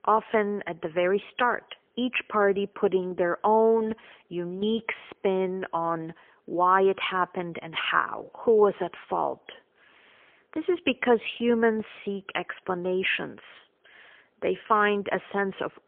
Often at the very start, each party putting their own unique spin on why it happened and how, who was at fault. This is because humans seek explanations. They find a sense of